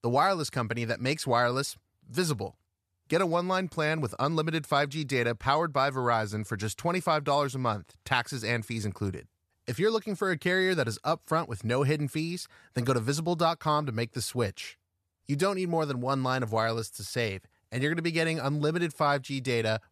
the wireless company that makes wireless visible. Get a one line plan with unlimited 5G data powered by Verizon for just $25 a month, taxes and fees included. If you're looking for a carrier that is upfront with no hidden fees, then go to Visible.com to make the switch. You don't need more than one line of wireless to save and you're going to be getting unlimited 5g data